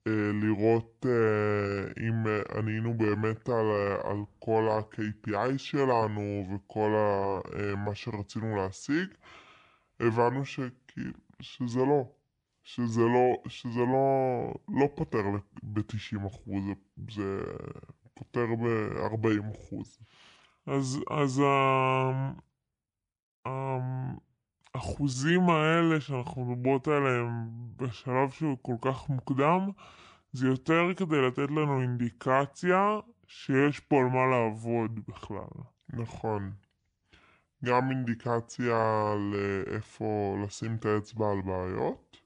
לראות אם ענינו באמת על, על כל ה-KPI שלנו, וכל ה, מה שרצינו להשיג, הבנו ש, כאילו, שזה לא. שזה, לא, שזה לא, לא פותר ב-90%, אחוז, זה פותר ב-40%. אחוז. אז, אז האחוזים האלה שאנחנו מדברות עליהם בשלב שהוא כל כך מוקדם, זה יותר כדי לתת לנו אינדיקציה שיש פה על מה לעבוד בכלל. נכון. גם אינדיקציה לאיפה לשים את האצבע על בעיות